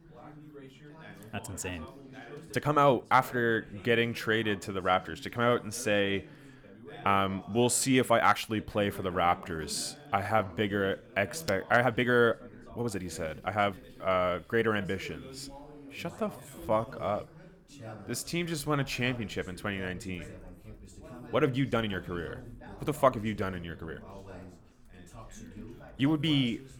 That's insane. To come out after getting traded to the Raptors, to come out and say, um, we'll see if I actually play for the Raptors. I have bigger expect. I have bigger. What was it he said? I have uh, greater ambitions. Shut the fuck up. This team just won a championship in 2019. What have you done in your career? What the fuck have you done in your career? You would be